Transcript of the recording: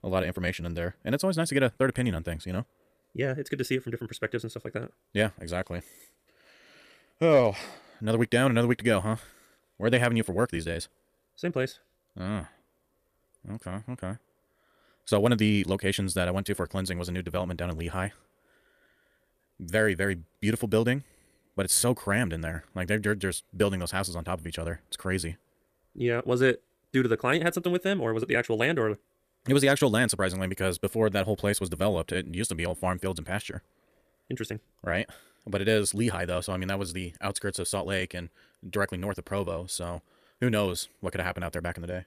a lot of information in there and it's always nice to get a third opinion on things you know yeah it's good to see it from different perspectives and stuff like that yeah, exactly. Oh, another week down, another week to go, huh? Where are they having you for work these days? Same place. Ah. Okay, okay. So one of the locations that I went to for a cleansing was a new development down in Lehigh. Very, very beautiful building, but it's so crammed in there. Like they're, they're just building those houses on top of each other. It's crazy. Yeah, was it due to the client had something with them, or was it the actual land? Or it was the actual land. Surprisingly, because before that whole place was developed, it used to be all farm fields and pasture. Interesting, right? But it is Lehigh, though, so I mean that was the outskirts of Salt Lake and directly north of Provo. So who knows? What could have happened out there back in the day?